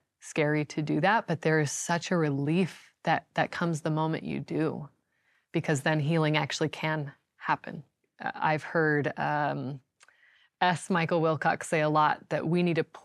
scary to do that. But there is such a relief that that comes the moment you do, because then healing actually can happen. I've heard um, S. Michael Wilcox say a lot that we need to